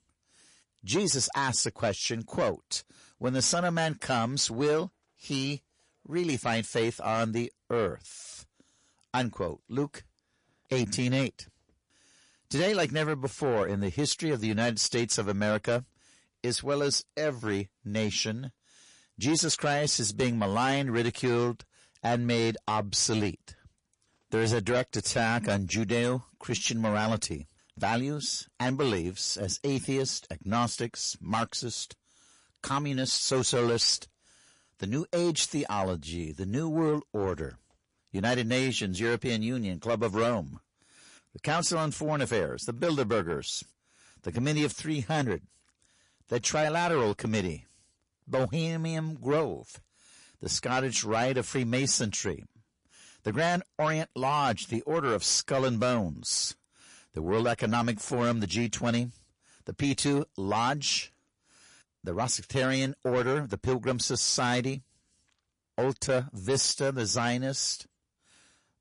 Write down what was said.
Jesus asks the question quote, When the Son of Man comes, will he really find faith on the earth. Unquote. Luke eighteen eight. Today, like never before in the history of the United States of America, as well as every nation, Jesus Christ is being maligned, ridiculed, and made obsolete. There is a direct attack on Judeo Christian morality, values, and beliefs as atheists, agnostics, Marxist, communist, socialist the New Age Theology, the New World Order, United Nations, European Union, Club of Rome, the Council on Foreign Affairs, the Bilderbergers, the Committee of 300, the Trilateral Committee, Bohemian Grove, the Scottish Rite of Freemasonry, the Grand Orient Lodge, the Order of Skull and Bones, the World Economic Forum, the G20, the P2 Lodge. The Rosicrucian Order, the Pilgrim Society, Alta Vista, the Zionist,